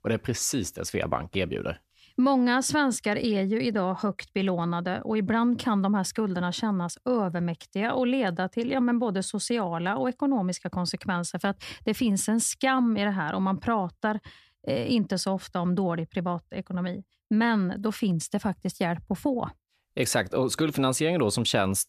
Och det är precis det Svea Bank erbjuder. Många svenskar är ju idag högt belånade och ibland kan de här skulderna kännas övermäktiga och leda till ja men både sociala och ekonomiska konsekvenser. för att Det finns en skam i det här och man pratar eh, inte så ofta om dålig privatekonomi, men då finns det faktiskt hjälp att få. Exakt, och skuldfinansieringen då som tjänst,